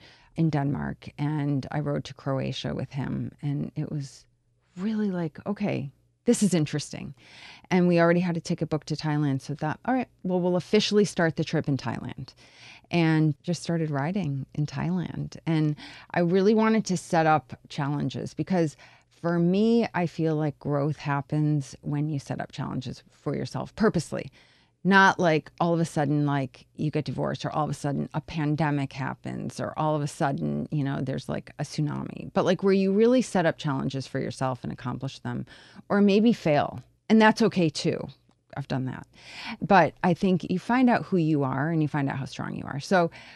in Denmark. And I rode to Croatia with him. And it was really like, okay, this is interesting. And we already had a ticket book to Thailand. So I thought, all right, well, we'll officially start the trip in Thailand and just started riding in Thailand. And I really wanted to set up challenges because for me, I feel like growth happens when you set up challenges for yourself purposely. Not like all of a sudden, like you get divorced or all of a sudden a pandemic happens or all of a sudden, you know, there's like a tsunami, but like where you really set up challenges for yourself and accomplish them or maybe fail. And that's okay too. I've done that. But I think you find out who you are and you find out how strong you are. So